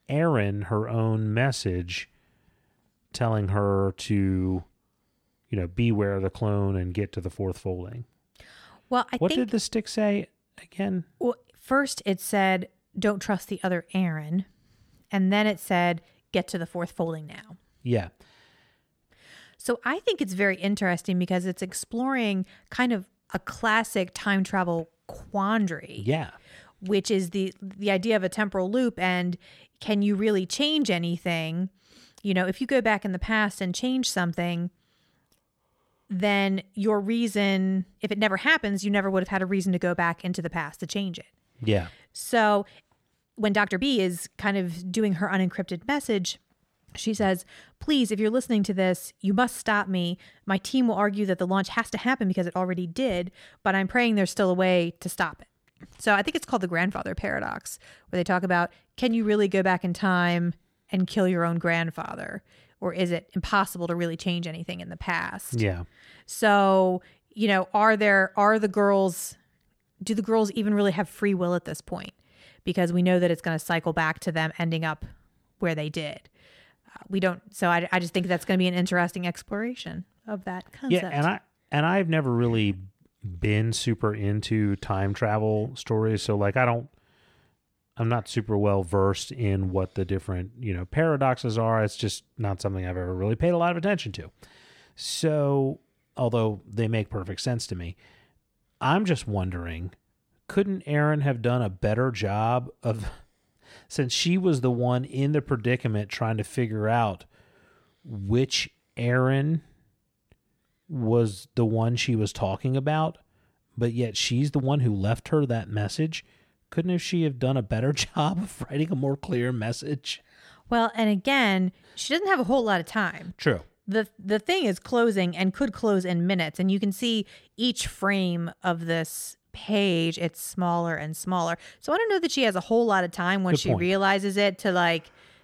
Aaron her own message telling her to, you know, beware the clone and get to the fourth folding. Well, I what think, did the stick say again? Well first it said don't trust the other Aaron and then it said get to the fourth folding now. yeah. So I think it's very interesting because it's exploring kind of a classic time travel quandary yeah, which is the the idea of a temporal loop and can you really change anything? you know if you go back in the past and change something, then your reason, if it never happens, you never would have had a reason to go back into the past to change it. Yeah. So when Dr. B is kind of doing her unencrypted message, she says, Please, if you're listening to this, you must stop me. My team will argue that the launch has to happen because it already did, but I'm praying there's still a way to stop it. So I think it's called the grandfather paradox, where they talk about can you really go back in time and kill your own grandfather? Or is it impossible to really change anything in the past? Yeah. So, you know, are there, are the girls, do the girls even really have free will at this point? Because we know that it's going to cycle back to them ending up where they did. Uh, we don't, so I, I just think that's going to be an interesting exploration of that concept. Yeah. And I, and I've never really been super into time travel stories. So, like, I don't, I'm not super well versed in what the different, you know, paradoxes are. It's just not something I've ever really paid a lot of attention to. So, although they make perfect sense to me, I'm just wondering, couldn't Aaron have done a better job of since she was the one in the predicament trying to figure out which Aaron was the one she was talking about, but yet she's the one who left her that message? Couldn't have she have done a better job of writing a more clear message? Well, and again, she doesn't have a whole lot of time. True. The the thing is closing and could close in minutes, and you can see each frame of this page; it's smaller and smaller. So I don't know that she has a whole lot of time when she realizes it to like,